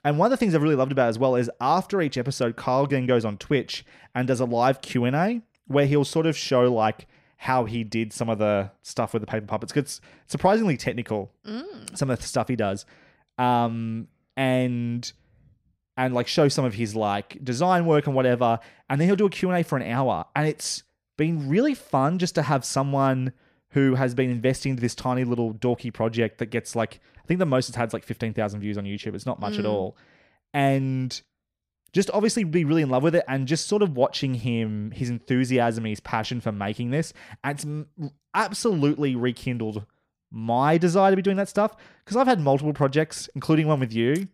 and one of the things i've really loved about it as well is after each episode Carl then goes on twitch and does a live q&a where he'll sort of show like how he did some of the stuff with the paper puppets it's surprisingly technical mm. some of the stuff he does um, and and like show some of his like design work and whatever and then he'll do a q&a for an hour and it's been really fun just to have someone who has been investing into this tiny little dorky project that gets like i think the most has had is like 15000 views on youtube it's not much mm. at all and just obviously be really in love with it and just sort of watching him his enthusiasm his passion for making this it's absolutely rekindled my desire to be doing that stuff because i've had multiple projects including one with you